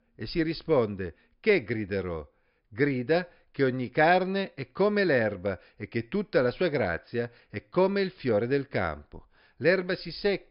e si risponde Che griderò? Grida che ogni carne è come l'erba e che tutta la sua grazia è come il fiore del campo. L'erba si